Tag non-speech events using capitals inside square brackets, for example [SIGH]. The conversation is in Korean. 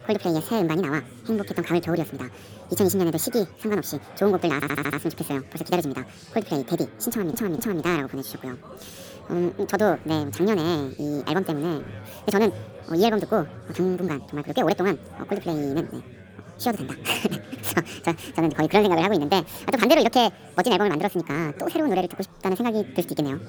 콜드플레이의 새 음반이 나와 행복했던 가을 겨울이었습니다. 2020년에도 시기 상관없이 좋은 곡들 나왔으면 좋겠어요. 벌써 기다려집니다. 콜드플레이 데디 신청합니다라고 보내주셨고요. 음 저도 네 작년에 이 앨범 때문에 뭐, 근데 저는 어, 이 앨범 듣고 어, 당분간 정말 그꽤 오랫동안 콜드플레이는 어, 네, 어, 쉬어도 된다. [LAUGHS] 네. 어저 저는 거의 그런 생각을 하고 있는데 아, 또 반대로 이렇게 멋진 앨범을 만들었으니까 또 새로운 노래를 듣고 싶다는 생각이 들 수도 있겠네요.